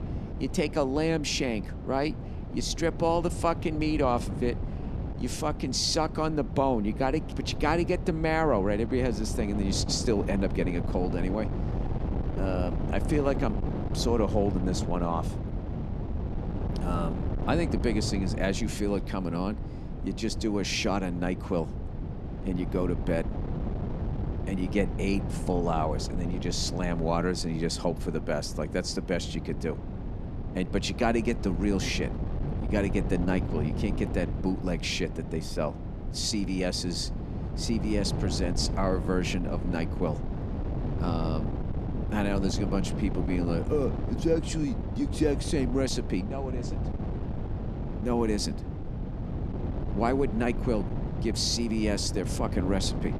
You take a lamb shank, right? You strip all the fucking meat off of it. You fucking suck on the bone. You gotta but you gotta get the marrow, right? Everybody has this thing, and then you still end up getting a cold anyway. Um, uh, I feel like I'm sort of holding this one off. Um I think the biggest thing is as you feel it coming on, you just do a shot of Nyquil and you go to bed and you get 8 full hours and then you just slam waters and you just hope for the best. Like that's the best you can do. And but you got to get the real shit. You got to get the Nyquil. You can't get that bootleg shit that they sell CVS's CVS presents our version of Nyquil. Um I know there's a bunch of people being like, oh, uh, it's actually the exact same recipe. No, it isn't. No, it isn't. Why would NyQuil give CVS their fucking recipe?